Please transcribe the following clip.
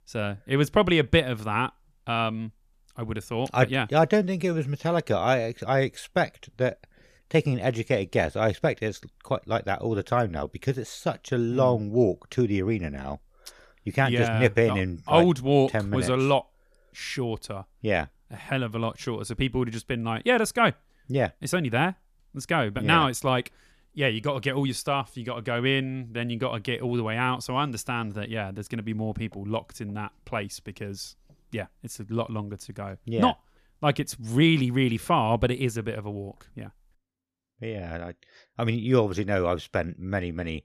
So it was probably a bit of that. Um I would have thought. I, yeah, I don't think it was Metallica. I I expect that taking an educated guess, I expect it's quite like that all the time now because it's such a long walk to the arena now. You can't yeah, just nip the in and old like walk 10 was a lot shorter. Yeah. A hell of a lot shorter. So people would have just been like, Yeah, let's go. Yeah. It's only there. Let's go. But yeah. now it's like, yeah, you gotta get all your stuff, you gotta go in, then you gotta get all the way out. So I understand that yeah, there's gonna be more people locked in that place because yeah, it's a lot longer to go. Yeah. Not like it's really, really far, but it is a bit of a walk, yeah. Yeah, I like, I mean you obviously know I've spent many, many